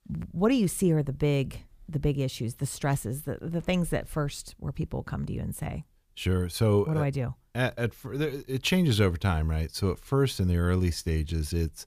what do you see are the big the big issues the stresses the, the things that first where people come to you and say sure so what do at, i do at, at, for, there, it changes over time right so at first in the early stages it's